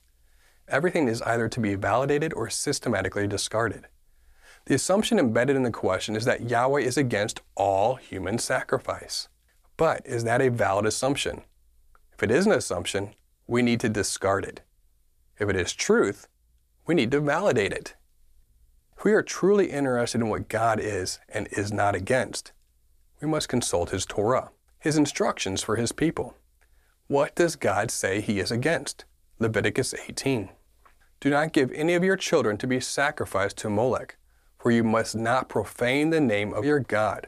Everything is either to be validated or systematically discarded. The assumption embedded in the question is that Yahweh is against all human sacrifice. But is that a valid assumption? If it is an assumption, we need to discard it. If it is truth, we need to validate it. If we are truly interested in what God is and is not against, we must consult His Torah. His instructions for his people. What does God say he is against? Leviticus 18. Do not give any of your children to be sacrificed to Molech, for you must not profane the name of your God.